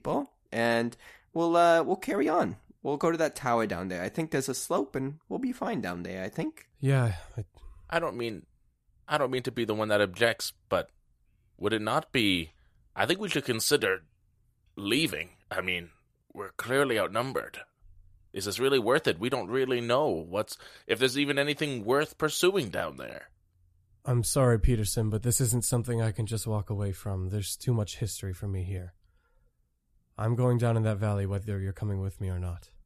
and we'll uh, we'll carry on. We'll go to that tower down there. I think there's a slope and we'll be fine down there, I think. Yeah. I, I don't mean I don't mean to be the one that objects, but would it not be I think we should consider leaving i mean, we're clearly outnumbered. is this really worth it? we don't really know what's if there's even anything worth pursuing down there. i'm sorry, peterson, but this isn't something i can just walk away from. there's too much history for me here. i'm going down in that valley whether you're coming with me or not.